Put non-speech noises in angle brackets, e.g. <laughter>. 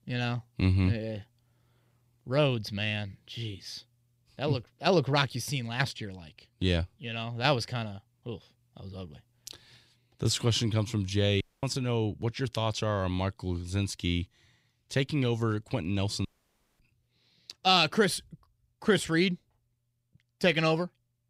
you know mm-hmm. eh. rhodes man jeez that look, <laughs> look rocky seen last year like yeah you know that was kind of oof, that was ugly this question comes from jay wants to know what your thoughts are on mark luzinsky taking over quentin nelson's uh, chris chris reed taking over